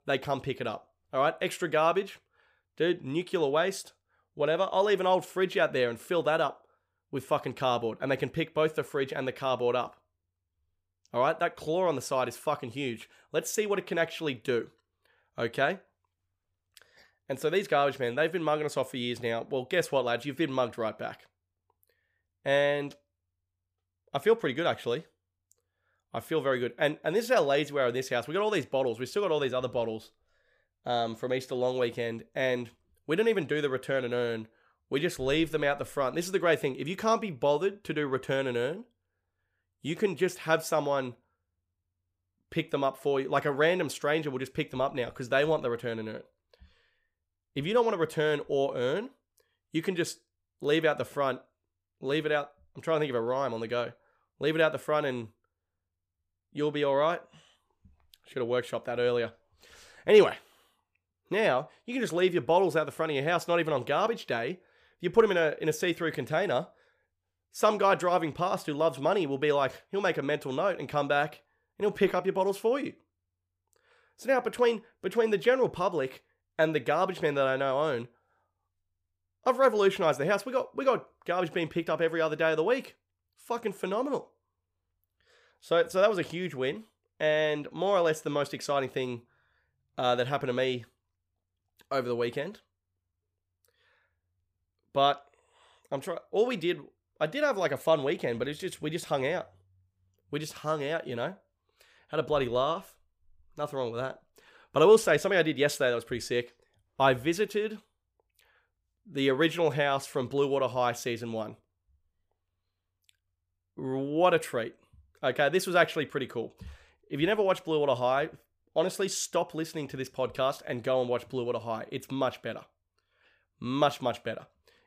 They come pick it up. All right, extra garbage, dude, nuclear waste, whatever. I'll leave an old fridge out there and fill that up. With fucking cardboard, and they can pick both the fridge and the cardboard up. All right, that claw on the side is fucking huge. Let's see what it can actually do. Okay. And so these garbage men—they've been mugging us off for years now. Well, guess what, lads? You've been mugged right back. And I feel pretty good actually. I feel very good. And and this is our we wear in this house. We got all these bottles. We still got all these other bottles um, from Easter long weekend, and we didn't even do the return and earn. We just leave them out the front. This is the great thing. If you can't be bothered to do return and earn, you can just have someone pick them up for you. Like a random stranger will just pick them up now because they want the return and earn. If you don't want to return or earn, you can just leave out the front. Leave it out. I'm trying to think of a rhyme on the go. Leave it out the front and you'll be all right. Should have workshopped that earlier. Anyway, now you can just leave your bottles out the front of your house, not even on garbage day. You put them in a in a see-through container, some guy driving past who loves money will be like, he'll make a mental note and come back and he'll pick up your bottles for you. So now between between the general public and the garbage men that I now own, I've revolutionized the house. We got we got garbage being picked up every other day of the week. Fucking phenomenal. So so that was a huge win. And more or less the most exciting thing uh, that happened to me over the weekend. But I'm trying all we did, I did have like a fun weekend, but it's just we just hung out. We just hung out, you know. Had a bloody laugh. Nothing wrong with that. But I will say something I did yesterday that was pretty sick. I visited the original house from Blue Water High season one. What a treat. Okay, this was actually pretty cool. If you never watched Blue Water High, honestly stop listening to this podcast and go and watch Blue Water High. It's much better. much, much better.